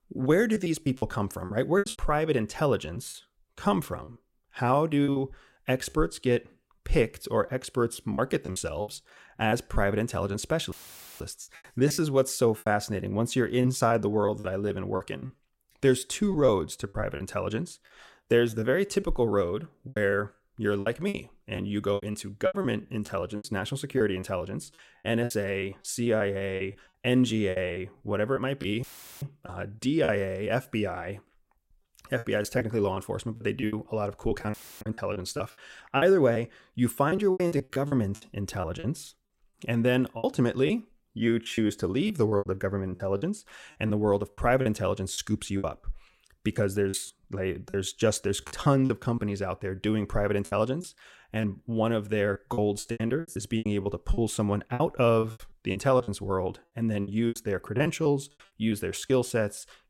Where do these people come from, right? Where does private intelligence come from? How do experts get picked or experts market themselves as private intelligence specialists? This is what's so fascinating. Once you're inside the world that I live and work in, there's two roads to private intelligence. There's the very typical road where you're like me, and you go into government intelligence, national security intelligence, NSA, CIA, NGA, whatever it might be, uh, DIA, FBI. FBI is technically law enforcement, but they do a lot of cool counterintelligence stuff. Either way, you find your way into government intelligence, and then ultimately, you choose to leave the world of government intelligence, and the world of private intelligence scoops you up because there's like there's just there's tons of companies out there doing private intelligence. and one of their gold standards is being able to pull someone out of the intelligence world and then use their credentials, use their skill sets,